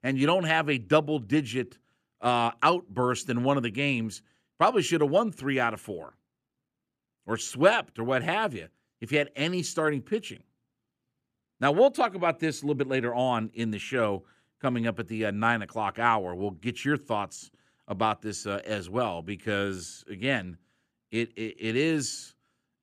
and you don't have a double digit uh outburst in one of the games probably should have won three out of four or swept or what have you if you had any starting pitching now we'll talk about this a little bit later on in the show coming up at the nine uh, o'clock hour we'll get your thoughts about this uh, as well because again, it, it it is